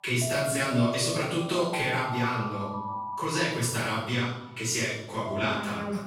Che istanze hanno? E soprattutto che rabbia hanno? Cos'è questa rabbia che si è coagulata